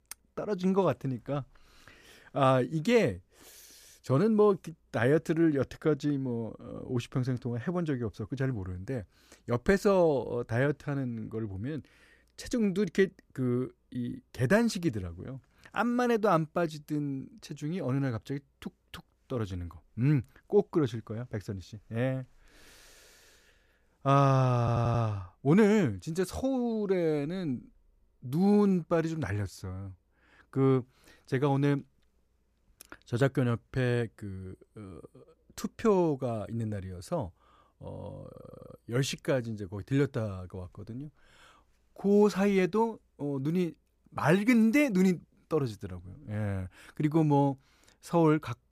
떨어진 것 같으니까. 아, 이게 저는 뭐 다이어트를 여태까지 뭐 50평생 동안 해본 적이 없었고잘 모르는데 옆에서 다이어트 하는 걸 보면 체중도 이렇게 그이 계단식이더라고요. 안만 해도 안 빠지던 체중이 어느 날 갑자기 툭툭 떨어지는 거. 음, 꼭 그러실 거예요, 백선희 씨. 예. 아, 오늘 진짜 서울에는 눈발이 좀 날렸어. 요그 제가 오늘 저작권 협회 그 어, 투표가 있는 날이어서 어 10시까지 이제 거기 들렸다가 왔거든요. 그 사이에도 어 눈이 맑은데 눈이 떨어지더라고요. 예. 그리고 뭐 서울 각